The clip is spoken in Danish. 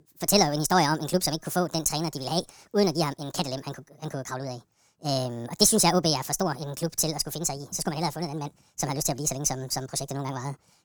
fortæller jo en historie om en klub, som ikke kunne få den træner, de ville have, uden at give ham en katalem, han kunne, han kunne kravle ud af. Øh, og det synes jeg, OB er for stor en klub til at skulle finde sig i. Så skulle man hellere have fundet en anden mand, som havde lyst til at blive så længe, som, som projektet nogle gange